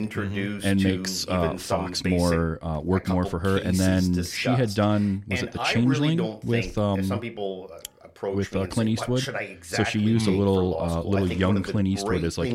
and makes uh, Fox more uh, work more for her. And then she had done was it The Changeling with um with uh, Clint Eastwood, so she used mm-hmm. a little uh, little young Clint Eastwood as